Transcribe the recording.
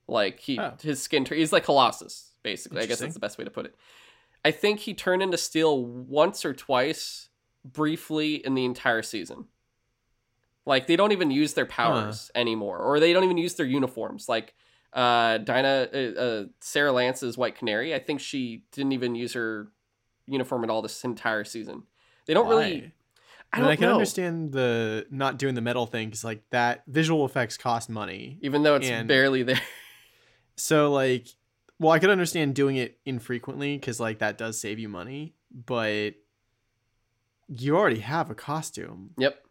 like he, oh. his skin. He's like Colossus, basically. I guess that's the best way to put it. I think he turned into steel once or twice, briefly in the entire season. Like they don't even use their powers huh. anymore, or they don't even use their uniforms. Like uh Dinah, uh, uh, Sarah Lance's White Canary. I think she didn't even use her uniform at all this entire season they don't why? really i And don't i can know. understand the not doing the metal thing because like that visual effects cost money even though it's barely there so like well i could understand doing it infrequently because like that does save you money but you already have a costume yep